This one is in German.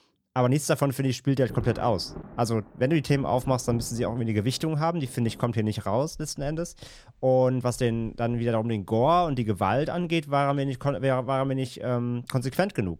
Aber nichts davon, finde ich, spielt ja halt komplett aus. Also wenn du die Themen aufmachst, dann müssen sie auch irgendwie eine Gewichtung haben. Die finde ich, kommt hier nicht raus, letzten Endes. Und was den, dann wieder darum den Gore und die Gewalt angeht, waren mir nicht, war er mir nicht ähm, konsequent